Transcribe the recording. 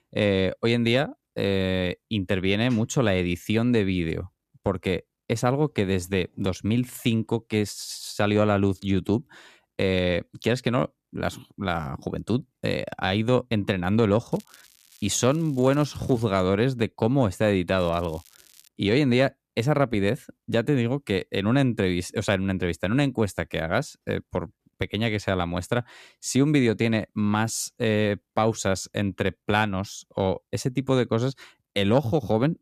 eh, hoy en día eh, interviene mucho la edición de vídeo, porque es algo que desde 2005 que salió a la luz YouTube, eh, quieres que no, la, la juventud eh, ha ido entrenando el ojo y son buenos juzgadores de cómo está editado algo. Y hoy en día. Esa rapidez, ya te digo que en una entrevista, o sea, en una, entrevista, en una encuesta que hagas, eh, por pequeña que sea la muestra, si un vídeo tiene más eh, pausas entre planos o ese tipo de cosas, el ojo joven